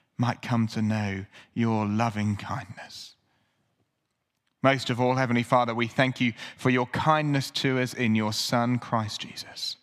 might come to know your loving kindness. Most of all, Heavenly Father, we thank you for your kindness to us in your Son, Christ Jesus,